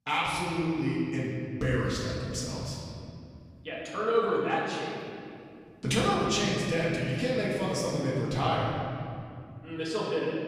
absolutely embarrassed at themselves. Yeah, turn over that chain. The turnover chain is dead, dude. You can't make fun of something they've retired. Mm, they still did it.